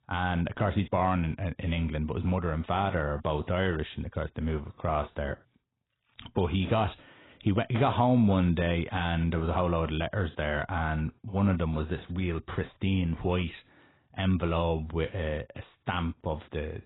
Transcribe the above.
And of course, he's born in, in England, but his mother and father are both Irish, and of course, they move across there. But he got he, went, he got home one day and there was a whole load of letters there and one of them was this real pristine white envelope with a, a stamp of the,